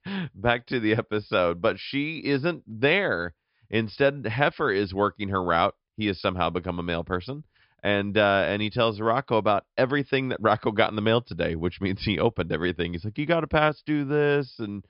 back to the episode but she isn't there instead heifer is working her route he has somehow become a male person and uh, and he tells rocco about everything that rocco got in the mail today which means he opened everything he's like you gotta pass do this and